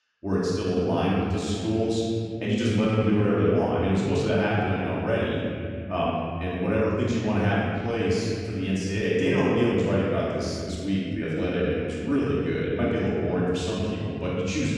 where it's still aligned with the schools and you just let them do whatever they want i mean it was close to that happening already um, and whatever things you want to have in place for the ncaa dana o'neill was writing about this this week the athletic and it was really good it might be a little boring for some people but she was